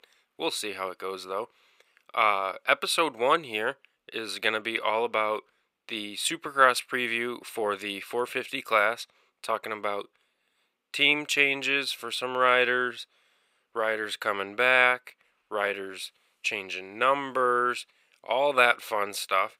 We'll see how it goes though. Uh, episode one here is gonna be all about the supercross preview for the 450 class, talking about team changes for some riders riders coming back riders changing numbers all that fun stuff